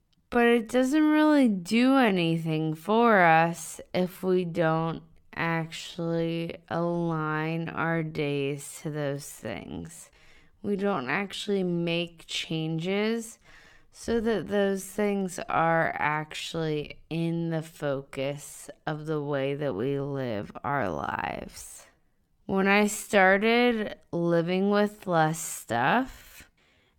but it doesn't really do anything for us if we don't actually align our days to those things. We don't actually make changes so that those things are actually in the focus of the way that we live our lives. When I started living with less stuff,